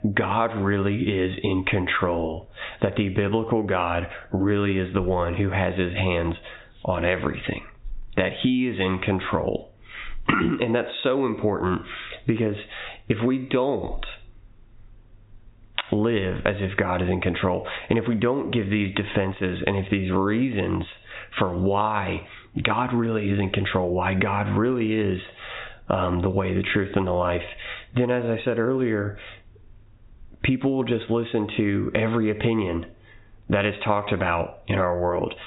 God really is in control that the biblical God really is the one who has his hands on everything that he is in control and that's so important because if we don't Live as if God is in control. And if we don't give these defenses and if these reasons for why God really is in control, why God really is um, the way, the truth, and the life, then as I said earlier, people will just listen to every opinion that is talked about in our world.